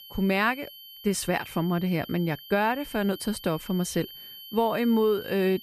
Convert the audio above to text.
kunne mærke, det er svært for mig det her, men jeg gør det, for jeg er nødt til at stå for mig selv. Hvorimod øh,